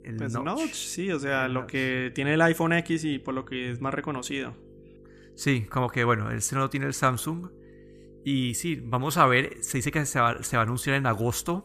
El pues notch. notch. sí. O sea, el lo notch. que tiene el iPhone X y por lo que es más reconocido. Sí, como que, bueno, este no lo tiene el Samsung. Y sí, vamos a ver. Se dice que se va, se va a anunciar en agosto.